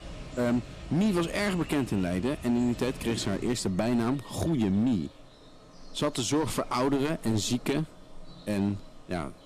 Um, Mie was erg bekend in Leiden en in die tijd kreeg ze haar eerste bijnaam Goeie Mie. Ze had de zorg voor ouderen en zieken. En ja,